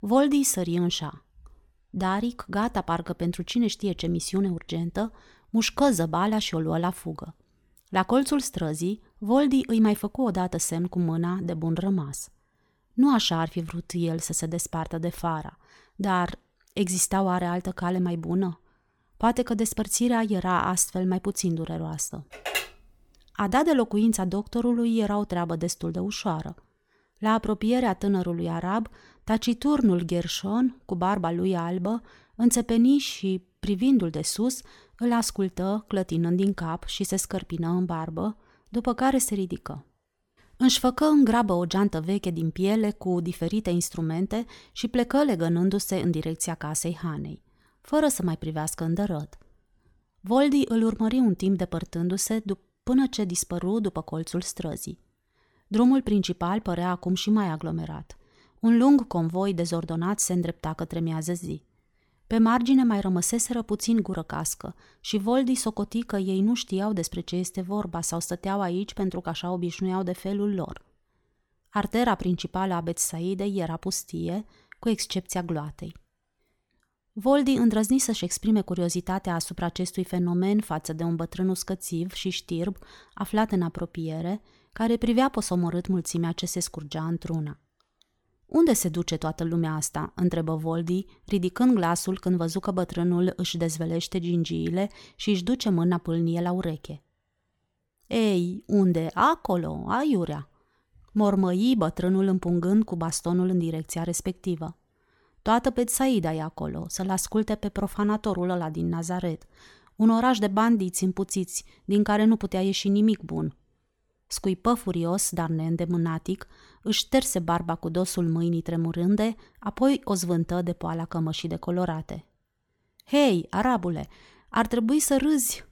Voldi sări în șa. Daric, gata parcă pentru cine știe ce misiune urgentă, mușcăză bala și o luă la fugă. La colțul străzii, Voldi îi mai făcu odată semn cu mâna de bun rămas. Nu așa ar fi vrut el să se despartă de fara, dar exista are altă cale mai bună? Poate că despărțirea era astfel mai puțin dureroasă. A dat de locuința doctorului era o treabă destul de ușoară. La apropierea tânărului arab, taciturnul gherșon cu barba lui albă, înțepenit și, privindul de sus, îl ascultă, clătinând din cap și se scărpină în barbă, după care se ridică. Își făcă în grabă o geantă veche din piele cu diferite instrumente și plecă legănându-se în direcția casei Hanei, fără să mai privească îndărăt. Voldi îl urmări un timp depărtându-se, după până ce dispăru după colțul străzii. Drumul principal părea acum și mai aglomerat. Un lung convoi dezordonat se îndrepta către miază zi. Pe margine mai rămăseseră puțin gură cască și voldi socotică ei nu știau despre ce este vorba sau stăteau aici pentru că așa obișnuiau de felul lor. Artera principală a Betsaidei era pustie, cu excepția gloatei. Voldi îndrăzni să-și exprime curiozitatea asupra acestui fenomen față de un bătrân scățiv și știrb aflat în apropiere, care privea posomorât mulțimea ce se scurgea într -una. Unde se duce toată lumea asta?" întrebă Voldi, ridicând glasul când văzu că bătrânul își dezvelește gingiile și își duce mâna pâlnie la ureche. Ei, unde? Acolo, aiurea!" mormăi bătrânul împungând cu bastonul în direcția respectivă. Toată Betsaida e acolo, să-l asculte pe profanatorul ăla din Nazaret, un oraș de bandiți împuțiți, din care nu putea ieși nimic bun. Scuipă furios, dar neîndemânatic, își șterse barba cu dosul mâinii tremurânde, apoi o zvântă de poala cămășii decolorate. Hei, arabule, ar trebui să râzi